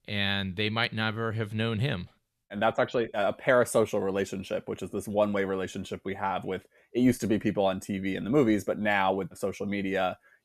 and they might never have known him. And that's actually a parasocial relationship, which is this one way relationship we have with it used to be people on TV and the movies, but now with the social media,